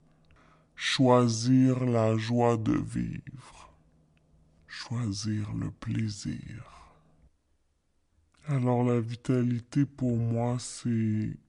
Choisir la joie de vivre. Choisir le plaisir. Alors, la vitalité pour moi, c'est